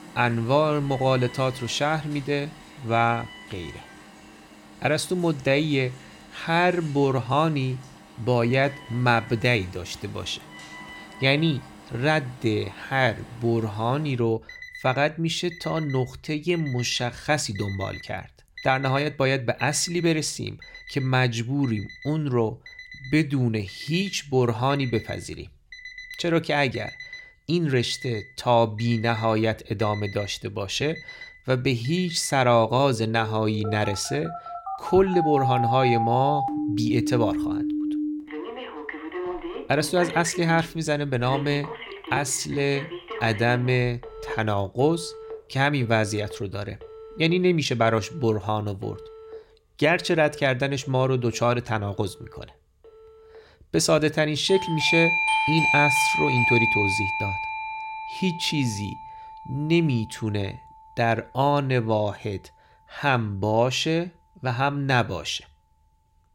انواع مقالطات رو شهر میده و غیره ارستو مدعیه هر برهانی باید مبدعی داشته باشه یعنی رد هر برهانی رو فقط میشه تا نقطه مشخصی دنبال کرد در نهایت باید به اصلی برسیم که مجبوریم اون رو بدون هیچ برهانی بپذیریم چرا که اگر این رشته تا بی نهایت ادامه داشته باشه و به هیچ سراغاز نهایی نرسه کل برهانهای ما بی اتبار خواهند بود ارسطو از اصلی حرف میزنه به نام اصل عدم تناقض که همین وضعیت رو داره یعنی نمیشه براش برهان و گرچه رد کردنش ما رو دوچار تناقض میکنه به ساده ترین شکل میشه این اصر رو اینطوری توضیح داد هیچ چیزی نمیتونه در آن واحد هم باشه و هم نباشه